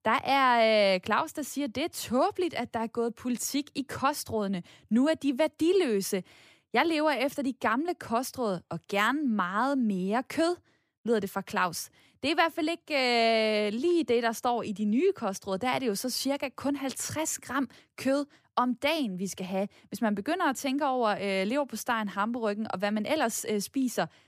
Der er Claus, der siger, at det er tåbeligt, at der er gået politik i kostrådene. Nu er de værdiløse. Jeg lever efter de gamle kostråd og gerne meget mere kød, lyder det fra Claus. Det er i hvert fald ikke øh, lige det, der står i de nye kostråd. Der er det jo så cirka kun 50 gram kød om dagen, vi skal have. Hvis man begynder at tænke over at øh, en på stajen, og hvad man ellers øh, spiser